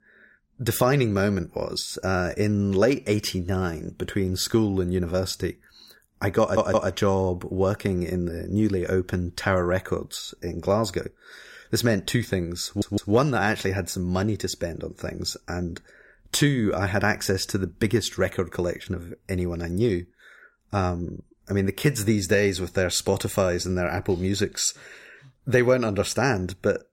defining moment was uh, in late eighty nine, between school and university, I got a job working in the newly opened Tower Records in Glasgow. This meant two things: one that I actually had some money to spend on things, and two i had access to the biggest record collection of anyone i knew um, i mean the kids these days with their spotifys and their apple musics they won't understand but